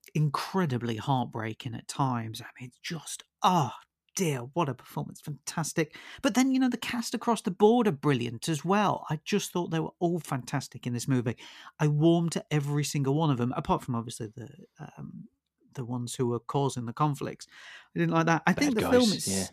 incredibly heartbreaking at times i mean it's just oh dear what a performance fantastic but then you know the cast across the board are brilliant as well i just thought they were all fantastic in this movie i warmed to every single one of them apart from obviously the um the ones who were causing the conflicts i didn't like that i Bad think guys. the film yeah.